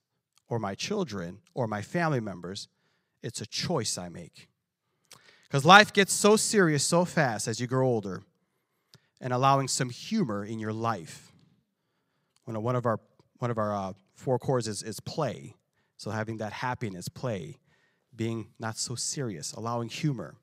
or my children or my family members, it's a choice I make. Because life gets so serious so fast as you grow older and allowing some humor in your life. When one of our one of our uh, four cores is play so having that happiness play being not so serious allowing humor